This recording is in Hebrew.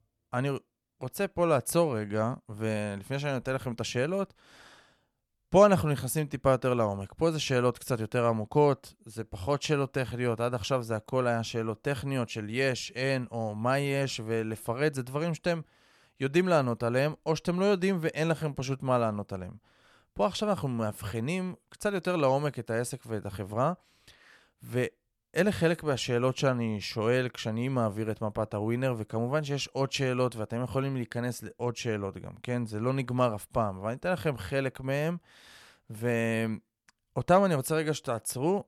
אני רוצה פה לעצור רגע, ולפני שאני אתן לכם את השאלות, פה אנחנו נכנסים טיפה יותר לעומק. פה זה שאלות קצת יותר עמוקות, זה פחות שאלות טכניות, עד עכשיו זה הכל היה שאלות טכניות של יש, אין, או מה יש, ולפרט זה דברים שאתם... יודעים לענות עליהם, או שאתם לא יודעים ואין לכם פשוט מה לענות עליהם. פה עכשיו אנחנו מאבחנים קצת יותר לעומק את העסק ואת החברה, ואלה חלק מהשאלות שאני שואל כשאני מעביר את מפת הווינר, וכמובן שיש עוד שאלות ואתם יכולים להיכנס לעוד שאלות גם, כן? זה לא נגמר אף פעם, אבל אני אתן לכם חלק מהם, ואותם אני רוצה רגע שתעצרו,